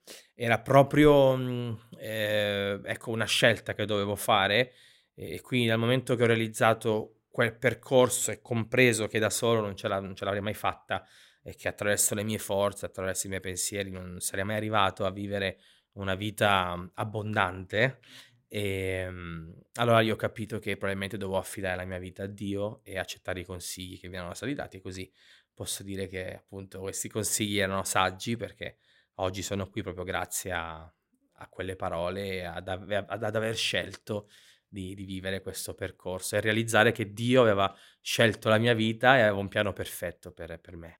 era proprio eh, ecco una scelta che dovevo fare e quindi dal momento che ho realizzato quel percorso e compreso che da solo non ce, non ce l'avrei mai fatta e che attraverso le mie forze attraverso i miei pensieri non sarei mai arrivato a vivere una vita abbondante e allora io ho capito che probabilmente dovevo affidare la mia vita a Dio e accettare i consigli che mi erano stati dati e così Posso dire che appunto, questi consigli erano saggi perché oggi sono qui proprio grazie a, a quelle parole e ave, ad aver scelto di, di vivere questo percorso e realizzare che Dio aveva scelto la mia vita e aveva un piano perfetto per, per me.